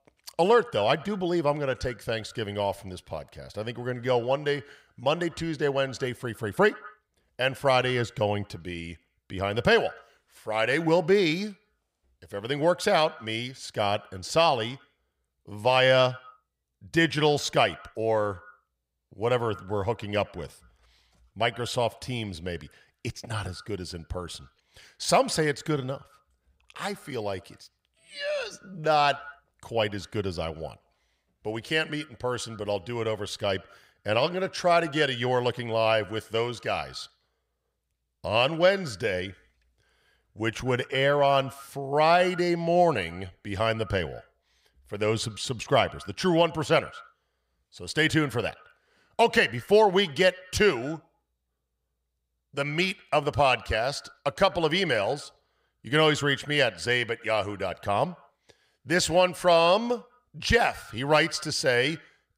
alert though i do believe i'm going to take thanksgiving off from this podcast i think we're going to go one day monday tuesday wednesday free free free and friday is going to be behind the paywall friday will be if everything works out me scott and sally via digital skype or whatever we're hooking up with microsoft teams maybe it's not as good as in person some say it's good enough i feel like it's just not quite as good as I want. But we can't meet in person, but I'll do it over Skype. And I'm going to try to get a you're looking live with those guys on Wednesday, which would air on Friday morning behind the paywall for those sub- subscribers, the true one percenters. So stay tuned for that. Okay, before we get to the meat of the podcast, a couple of emails, you can always reach me at zabe at this one from Jeff. He writes to say,